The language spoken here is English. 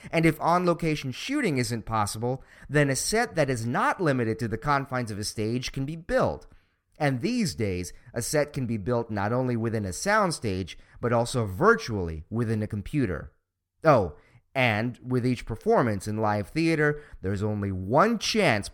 And if on location shooting isn't possible, then a set that is not limited to the confines of a stage can be built. And these days, a set can be built not only within a soundstage, but also virtually within a computer. Oh, and with each performance in live theater, there's only one chance